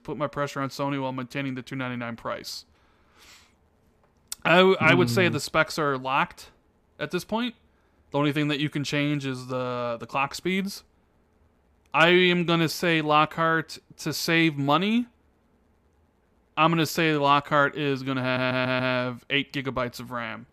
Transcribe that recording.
put my pressure on Sony while maintaining the two ninety nine price?" I, I would mm-hmm. say the specs are locked at this point. The only thing that you can change is the the clock speeds. I am going to say Lockhart to save money i'm going to say lockhart is going to have 8 gigabytes of ram